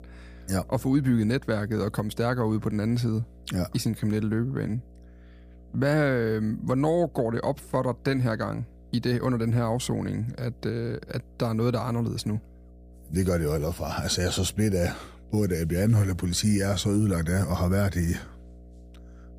ja. og få udbygget netværket og komme stærkere ud på den anden side ja. i sin kriminelle løbevægne. Øh, hvornår går det op for dig den her gang, i det under den her afsoning, at, øh, at der er noget, der er anderledes nu? Det gør det jo allerede altså Jeg er så smidt af, både at jeg bliver anholdt af politi, jeg er så ødelagt af, og har været i